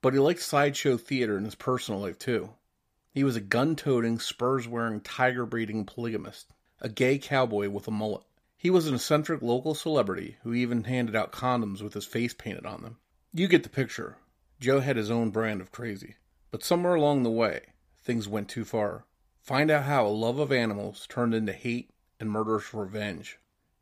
But he liked sideshow theater in his personal life too. He was a gun-toting, spurs wearing, tiger breeding polygamist. A gay cowboy with a mullet. He was an eccentric local celebrity who even handed out condoms with his face painted on them. You get the picture. Joe had his own brand of crazy. But somewhere along the way, things went too far. Find out how a love of animals turned into hate and murderous revenge.